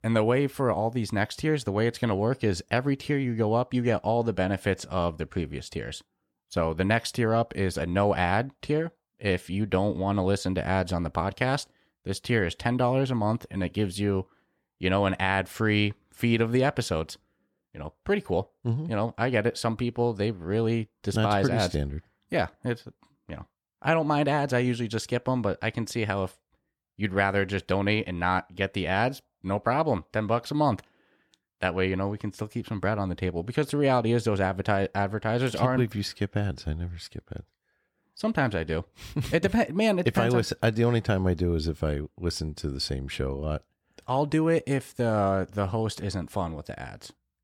And the way for all these next tiers, the way it's going to work is every tier you go up, you get all the benefits of the previous tiers. So the next tier up is a no ad tier. If you don't want to listen to ads on the podcast, this tier is ten dollars a month, and it gives you, you know, an ad free feed of the episodes. You know, pretty cool. Mm-hmm. You know, I get it. Some people they really despise That's pretty ads. Standard. Yeah, it's. I don't mind ads. I usually just skip them, but I can see how if you'd rather just donate and not get the ads, no problem. Ten bucks a month. That way, you know we can still keep some bread on the table. Because the reality is, those advertisers are. not Believe you skip ads? I never skip ads. Sometimes I do. It, depend... Man, it depends. Man, was... on... if I the only time I do is if I listen to the same show a lot. I'll do it if the the host isn't fun with the ads.